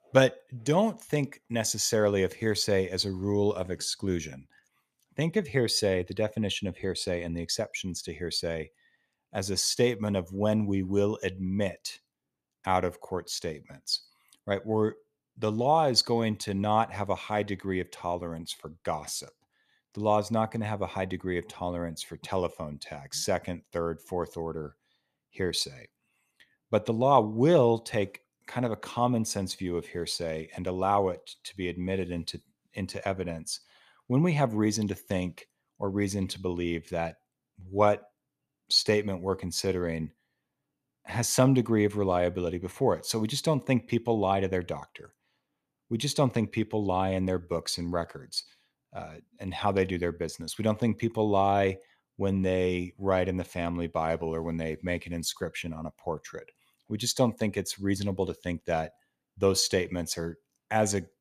But don't think necessarily of hearsay as a rule of exclusion. Think of hearsay, the definition of hearsay and the exceptions to hearsay, as a statement of when we will admit out of court statements right where the law is going to not have a high degree of tolerance for gossip the law is not going to have a high degree of tolerance for telephone tax second third fourth order hearsay but the law will take kind of a common sense view of hearsay and allow it to be admitted into into evidence when we have reason to think or reason to believe that what statement we're considering has some degree of reliability before it. So we just don't think people lie to their doctor. We just don't think people lie in their books and records uh, and how they do their business. We don't think people lie when they write in the family Bible or when they make an inscription on a portrait. We just don't think it's reasonable to think that those statements are, as a